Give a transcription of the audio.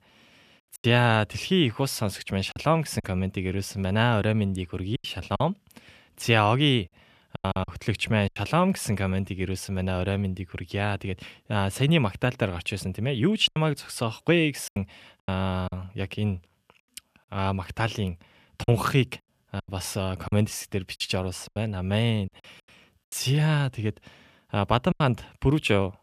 За дэлхий их ус сонсогч минь шалом гэсэн комент ирүүлсэн байна. Орой мэндиг үргэ. Шалом. За ги хөтлөгч минь шалом гэсэн комент ирүүлсэн байна. Орой мэндиг үргэ. Тэгээд саяны магтаалдаар очижсэн тийм э юуж намайг зөксөхгүй гэсэн яг энэ магтаалын тунхыг а бас комментадс дээр бичиж оруулсан байна амен зя тэгээд бадам ганд бүрвч яв